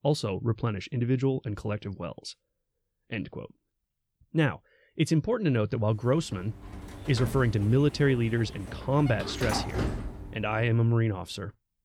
also replenish individual and collective wells. End quote. Now, it's important to note that while Grossman is referring to military leaders and combat stress here, and I am a Marine officer,